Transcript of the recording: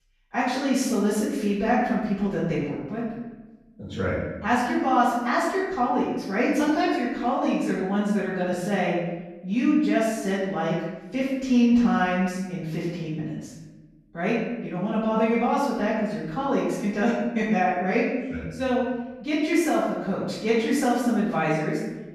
actually solicit feedback from people that they work with. That's right. Ask your boss, ask your colleagues, right? Sometimes your colleagues are the ones that are going to say, you just said like 15 times in 15 minutes. Right. You don't want to bother your boss with that because your colleagues can tell you that. Right. But, so get yourself a coach, get yourself some advisors,